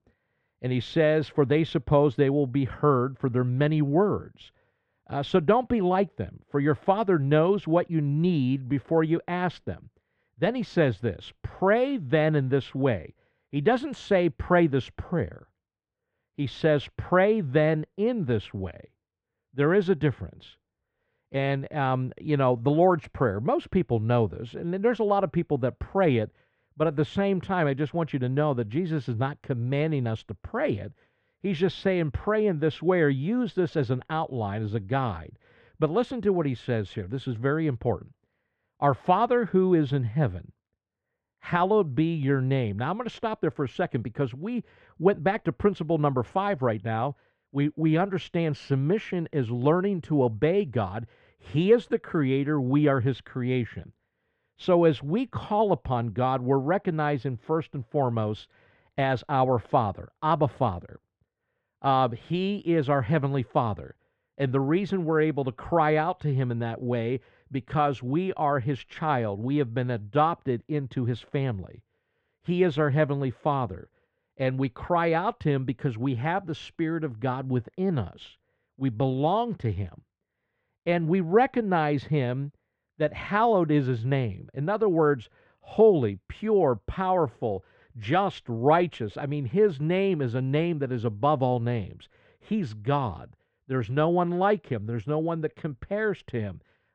And he says, for they suppose they will be heard for their many words. Uh, So don't be like them, for your Father knows what you need before you ask them. Then he says this Pray then in this way. He doesn't say, pray this prayer. He says, pray then in this way. There is a difference. And, um, you know, the Lord's Prayer. Most people know this, and there's a lot of people that pray it. But at the same time, I just want you to know that Jesus is not commanding us to pray it. He's just saying, pray in this way or use this as an outline, as a guide. But listen to what he says here. This is very important. Our Father who is in heaven, hallowed be your name. Now, I'm going to stop there for a second because we went back to principle number five right now. We, we understand submission is learning to obey God. He is the creator. We are his creation. So as we call upon God, we're recognizing first and foremost as our Father, Abba Father. Uh, he is our Heavenly Father. And the reason we're able to cry out to him in that way, because we are his child, we have been adopted into his family. He is our Heavenly Father. And we cry out to him because we have the Spirit of God within us. We belong to him. And we recognize him that hallowed is his name. In other words, holy, pure, powerful, just, righteous. I mean, his name is a name that is above all names. He's God. There's no one like him, there's no one that compares to him.